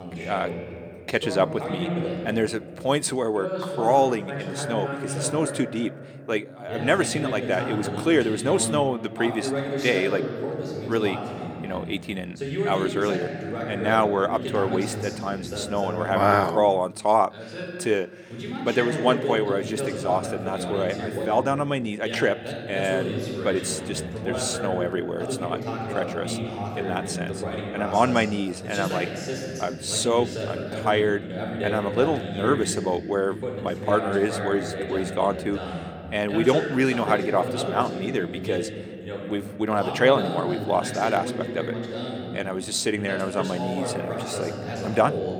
uh, catches up with me, and there's a point where we're crawling in the snow because the snow's too deep. Like I've never seen it like that. It was clear. There was no snow the previous day, like really, you know, 18 and hours earlier. And now we're up to our waist at times in snow and we're having wow. to crawl on top to but there was one point where I was just exhausted, and that's where I, I fell down on my knees. I tripped and but it's just there's snow everywhere. It's not treacherous in that sense. And I'm on my knees and I'm like, I'm soaked, I'm tired. And I'm a little nervous about where my partner is, where he's, where he's gone to. And we don't really know how to get off this mountain either because we've, we don't have a trail anymore. We've lost that aspect of it. And I was just sitting there and I was on my knees and I was just like, I'm done.